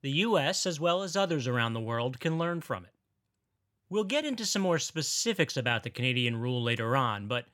the US, as well as others around the world, can learn from it. We'll get into some more specifics about the Canadian rule later on, but